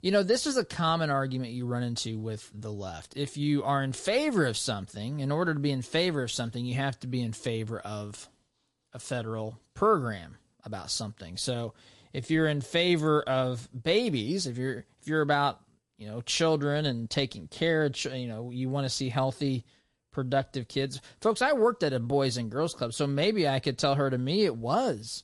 you know, this is a common argument you run into with the left. If you are in favor of something, in order to be in favor of something, you have to be in favor of a federal program about something. So, if you're in favor of babies, if you're if you're about you know children and taking care, of ch- you know, you want to see healthy productive kids folks i worked at a boys and girls club so maybe i could tell her to me it was